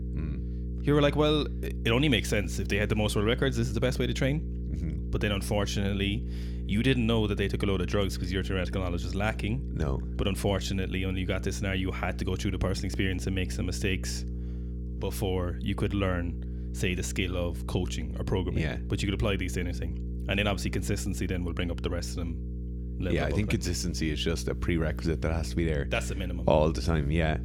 Mm. You were like, well, it only makes sense if they had the most world records, this is the best way to train. Mm-hmm. But then, unfortunately, you didn't know that they took a load of drugs because your theoretical knowledge was lacking. No. But unfortunately, only you got this now, you had to go through the personal experience and make some mistakes before you could learn, say, the skill of coaching or programming. Yeah. But you could apply these to anything. And then, obviously, consistency then will bring up the rest of them. Level yeah, up I think up consistency then. is just a prerequisite that has to be there. That's the minimum. All man. the time. Yeah